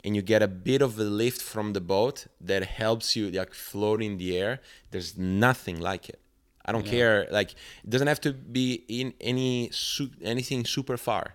and you get a bit of a lift from the boat that helps you like float in the air, there's nothing like it. I don't yeah. care. Like it doesn't have to be in any suit, anything super far,